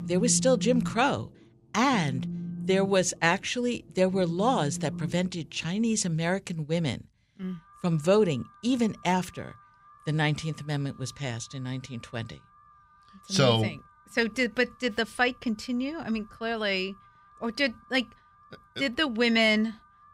there was still jim crow and there was actually there were laws that prevented chinese american women mm. from voting even after the 19th amendment was passed in 1920 That's amazing. so so did but did the fight continue i mean clearly or did like did the women